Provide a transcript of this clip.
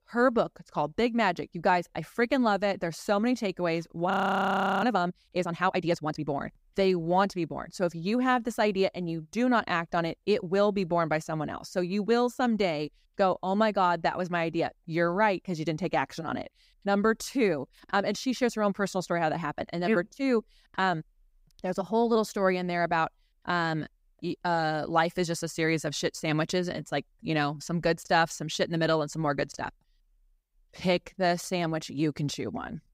her book it's called big magic you guys i freaking love it there's so many takeaways one of them is on how ideas want to be born they want to be born so if you have this idea and you do not act on it it will be born by someone else so you will someday go oh my god that was my idea you're right because you didn't take action on it number two um, and she shares her own personal story how that happened and number Ew. two um there's a whole little story in there about um uh, life is just a series of shit sandwiches it's like you know some good stuff some shit in the middle and some more good stuff pick the sandwich you can chew one